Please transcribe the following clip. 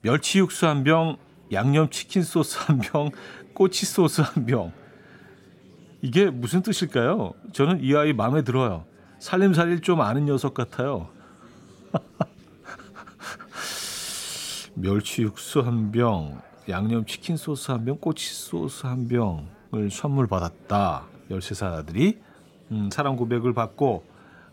멸치 육수 한 병, 양념 치킨 소스 한 병, 꼬치 소스 한 병. 이게 무슨 뜻일까요? 저는 이 아이 마음에 들어요. 살림살일 좀 아는 녀석 같아요. 멸치 육수 한 병, 양념 치킨 소스 한 병, 꼬치 소스 한 병을 선물 받았다. 열세 사들이 음, 사랑 고백을 받고